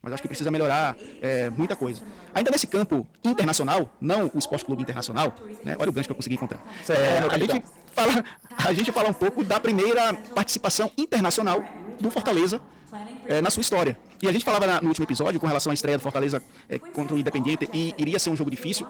mas acho que precisa melhorar é, muita coisa ainda nesse campo internacional, não o Esporte Clube Internacional né? Olha o gancho que eu consegui encontrar. Isso é bom, é, meu a, gente fala, a gente fala um pouco da primeira participação internacional do Fortaleza é, na sua história. E a gente falava na, no último episódio com relação à estreia do Fortaleza é, contra o Independente e iria ser um jogo difícil,